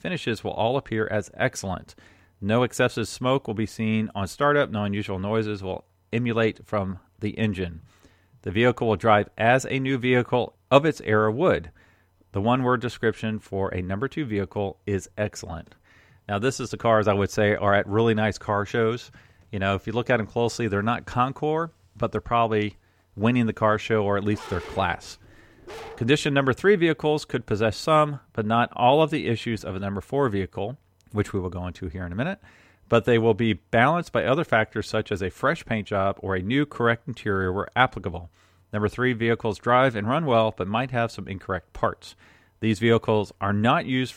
will all appear as excellent. No excessive smoke will be seen on startup. No unusual noises will emulate from the engine. The vehicle will drive as a new vehicle of its era would. The one-word description for a number two vehicle is excellent. Now, this is the cars I would say are at really nice car shows. You know, if you look at them closely, they're not Concours, but they're probably winning the car show or at least their class. Condition number three vehicles could possess some, but not all of the issues of a number four vehicle, which we will go into here in a minute, but they will be balanced by other factors such as a fresh paint job or a new correct interior where applicable. Number three vehicles drive and run well, but might have some incorrect parts. These vehicles are not used